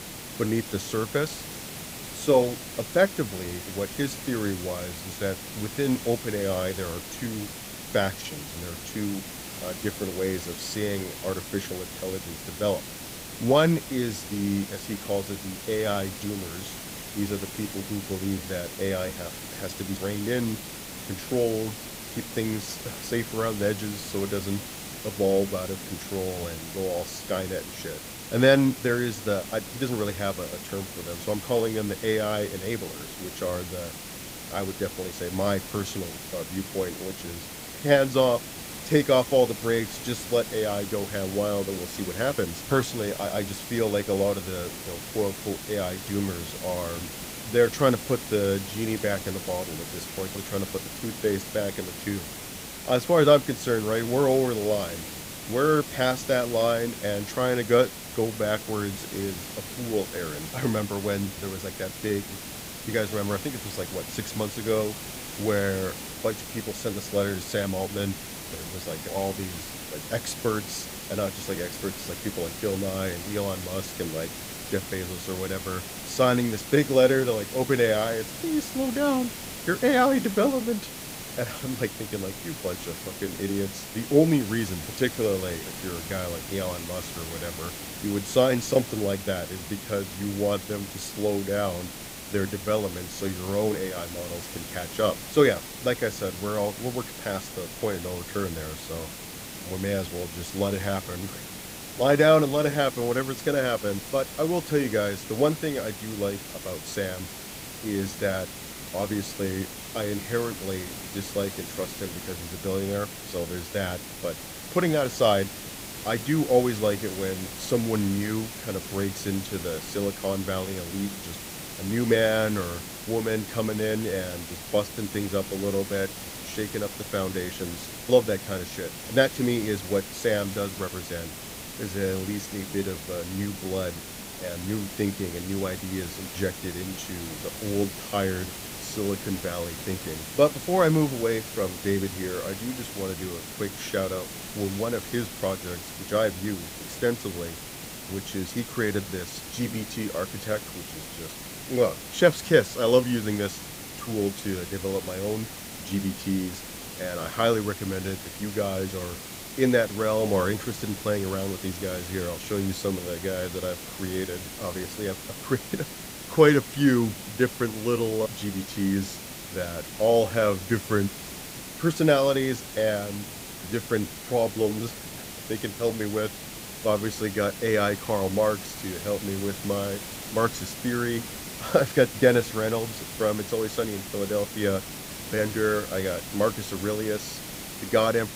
beneath the surface. So, effectively, what his theory was is that within OpenAI, there are two factions and there are two uh, different ways of seeing artificial intelligence develop. One is the, as he calls it, the AI doomers. These are the people who believe that AI have, has to be reined in, controlled, keep things safe around the edges so it doesn't evolve out of control and go all Skynet and shit. And then there is the, I, he doesn't really have a, a term for them. So I'm calling them the AI enablers, which are the, I would definitely say my personal uh, viewpoint, which is hands off take off all the brakes, just let AI go hand wild and we'll see what happens. Personally, I, I just feel like a lot of the you know quote unquote AI doomers are they're trying to put the genie back in the bottle at this point. They're trying to put the toothpaste back in the tube. As far as I'm concerned, right, we're over the line. We're past that line and trying to get, go backwards is a fool's errand. I remember when there was like that big do you guys remember I think this was like what, six months ago, where a bunch of people sent this letter to Sam Altman it was like all these like experts and not just like experts it's like people like bill nye and elon musk and like jeff bezos or whatever signing this big letter to like open ai it's please slow down your ai development and i'm like thinking like you bunch of fucking idiots the only reason particularly if you're a guy like elon musk or whatever you would sign something like that is because you want them to slow down their development so your own AI models can catch up. So, yeah, like I said, we're all, we're working past the point of no return there. So, we may as well just let it happen, lie down and let it happen, whatever's going to happen. But I will tell you guys the one thing I do like about Sam is that obviously I inherently dislike and trust him because he's a billionaire. So, there's that. But putting that aside, I do always like it when someone new kind of breaks into the Silicon Valley elite, just a new man or woman coming in and just busting things up a little bit shaking up the foundations love that kind of shit and that to me is what sam does represent is a, at least a bit of a new blood and new thinking and new ideas injected into the old tired silicon valley thinking but before i move away from david here i do just want to do a quick shout out for one of his projects which i've used extensively which is he created this gbt architect which is just Well, Chef's Kiss. I love using this tool to develop my own GBTs, and I highly recommend it. If you guys are in that realm or interested in playing around with these guys here, I'll show you some of the guys that I've created. Obviously, I've I've created quite a few different little GBTs that all have different personalities and different problems they can help me with. I've obviously got AI Karl Marx to help me with my Marxist theory. I've got Dennis Reynolds from it's always sunny in Philadelphia Bender I got Marcus Aurelius the God